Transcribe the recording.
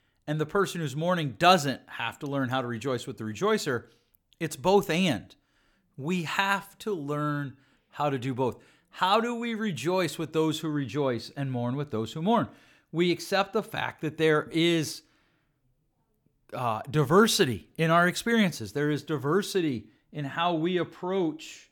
and the person who's mourning doesn't have to learn how to rejoice with the rejoicer. It's both and. We have to learn how to do both. How do we rejoice with those who rejoice and mourn with those who mourn? We accept the fact that there is uh, diversity in our experiences, there is diversity in how we approach